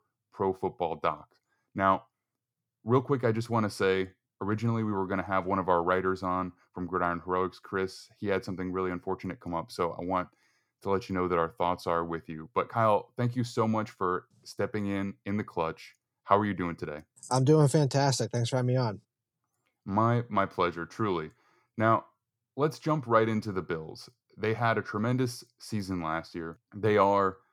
pro football doc now real quick i just want to say Originally we were going to have one of our writers on from Gridiron Heroics, Chris. He had something really unfortunate come up, so I want to let you know that our thoughts are with you. But Kyle, thank you so much for stepping in in the clutch. How are you doing today? I'm doing fantastic. Thanks for having me on. My my pleasure, truly. Now, let's jump right into the Bills. They had a tremendous season last year. They are